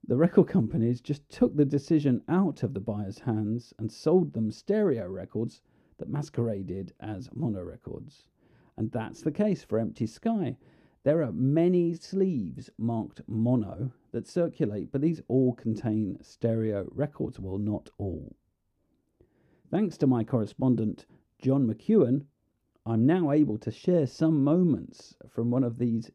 the record companies just took the decision out of the buyers' hands and sold them stereo records that masqueraded as mono records. And that's the case for Empty Sky. There are many sleeves marked mono that circulate, but these all contain stereo records. Well, not all. Thanks to my correspondent John McEwen, I'm now able to share some moments from one of these